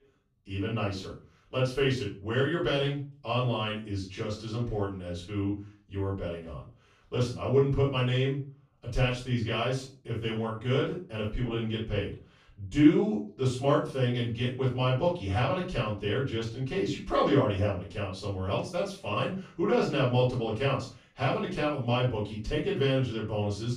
even nicer. Let's face it, where you're betting online is just as important as who you're betting on. Listen, I wouldn't put my name attached to these guys if they weren't good and if people didn't get paid do the smart thing and get with my bookie have an account there just in case you probably already have an account somewhere else that's fine who doesn't have multiple accounts have an account with my bookie take advantage of their bonuses